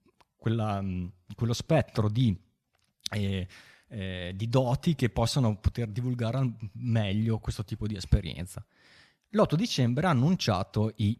quello spettro di, eh, eh, di doti che possano poter divulgare meglio questo tipo di esperienza. L'8 dicembre ha annunciato i